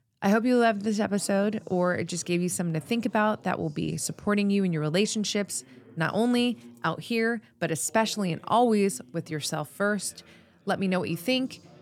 i hope you loved this episode or it just gave you something to think about that will be supporting you in your relationships not only out here, but especially and always with yourself first. Let me know what you think.